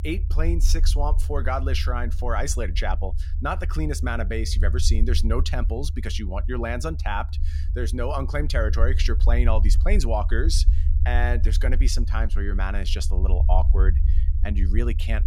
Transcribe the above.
Eight planes, six swamp, four godless shrine, four isolated chapel. Not the cleanest mana base you've ever seen. There's no temples because you want your lands untapped. There's no unclaimed territory because you're playing all these planeswalkers and there's going to be some times where your mana is just a little awkward and you really can't